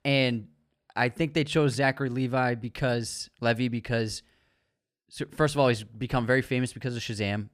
And I think they chose Zachary Levi because Levy because. So first of all he's become very famous because of Shazam